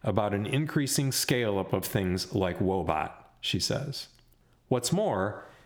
about an increasing scale up of things like Wobot, she says. What's more,